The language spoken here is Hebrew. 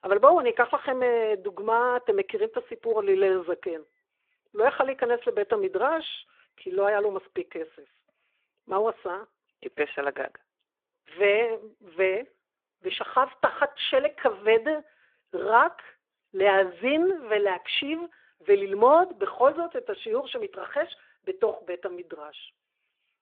אבל בואו, אני אקח לכם דוגמה, אתם מכירים את הסיפור על הלל זקן. לא יכול להיכנס לבית המדרש, כי לא היה לו מספיק כסף. מה הוא עשה? טיפס על הגג. ו- ו- ו- ושכב תחת שלג כבד, רק להאזין ולהקשיב וללמוד בכל זאת את השיעור שמתרחש בתוך בית המדרש.